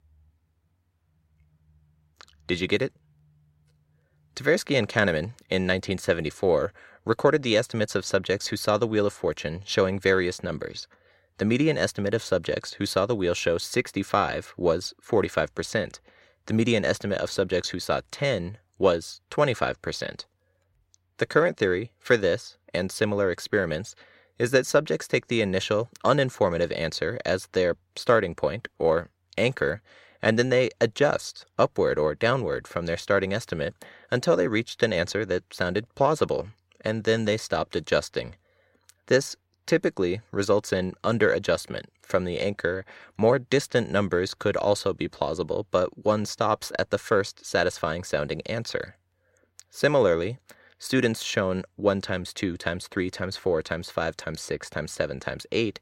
Did you get it? Tversky and Kahneman, in 1974, recorded the estimates of subjects who saw the Wheel of Fortune showing various numbers. The median estimate of subjects who saw the wheel show 65 was 45%. The median estimate of subjects who saw 10 was 25%. The current theory for this and similar experiments is that subjects take the initial uninformative answer as their starting point or anchor and then they adjust upward or downward from their starting estimate until they reached an answer that sounded plausible and then they stopped adjusting. This Typically results in under adjustment from the anchor. More distant numbers could also be plausible, but one stops at the first satisfying sounding answer. Similarly, students shown 1 times 2 times 3 times 4 times 5 times 6 times 7 times 8